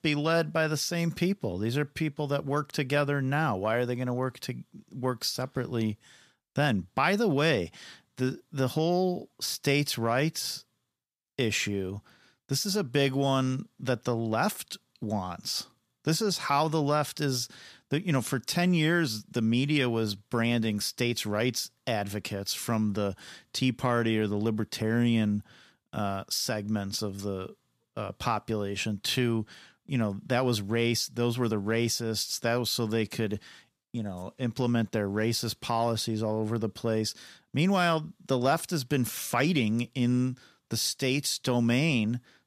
be led by the same people. These are people that work together now. Why are they going to work to work separately? then by the way the the whole states rights issue this is a big one that the left wants this is how the left is the you know for 10 years the media was branding states rights advocates from the tea party or the libertarian uh, segments of the uh, population to you know that was race those were the racists that was so they could you know, implement their racist policies all over the place. Meanwhile, the left has been fighting in the state's domain